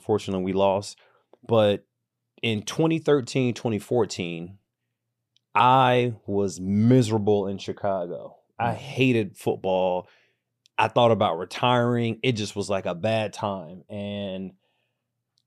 we lost. But in 2013, 2014, I was miserable in Chicago. I hated football. I thought about retiring. It just was like a bad time. And